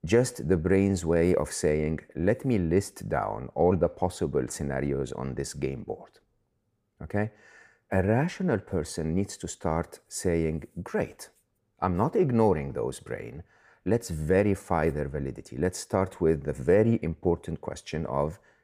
just the brain's way of saying let me list down all the possible scenarios on this game board. Okay? A rational person needs to start saying, "Great. I'm not ignoring those brain. Let's verify their validity. Let's start with the very important question of